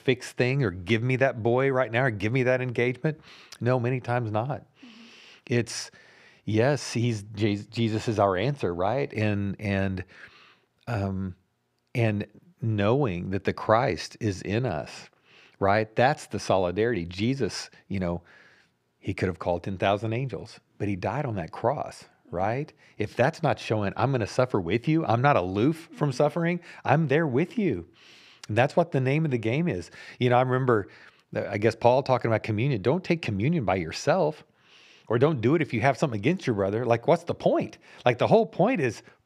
fix thing or give me that boy right now or give me that engagement no many times not mm-hmm. it's yes he's jesus is our answer right and and um and Knowing that the Christ is in us, right? That's the solidarity. Jesus, you know, he could have called 10,000 angels, but he died on that cross, right? If that's not showing, I'm going to suffer with you, I'm not aloof from suffering, I'm there with you. And that's what the name of the game is. You know, I remember, I guess, Paul talking about communion don't take communion by yourself, or don't do it if you have something against your brother. Like, what's the point? Like, the whole point is